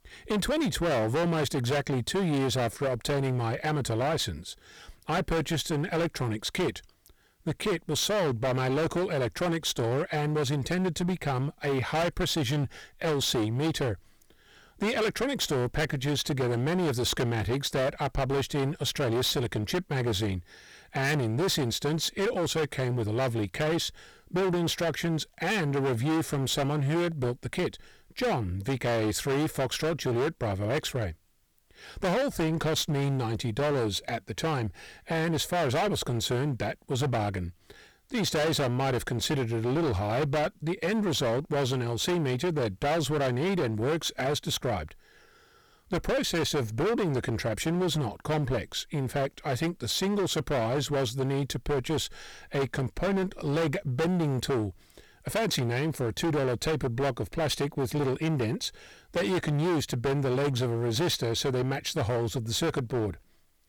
In 2012, almost exactly two years after obtaining my amateur license, I purchased an electronics kit. The kit was sold by my local electronics store and was intended to become a high precision LC meter. The electronic store packages together many of the schematics that are published in Australia's Silicon Chip magazine, and in this instance, it also came with a lovely case, build instructions, and a review from someone who had built the kit, John VK3 Foxtrot Juliet Bravo X-ray. The whole thing cost me $90 at the time, and as far as I was concerned, that was a bargain. These days I might have considered it a little high, but the end result was an LC meter that does what I need and works as described. The process of building the contraption was not complex. In fact, I think the single surprise was the need to purchase a component leg bending tool, a fancy name for a $2 tapered block of plastic with little indents that you can use to bend the legs of a resistor so they match the holes of the circuit board.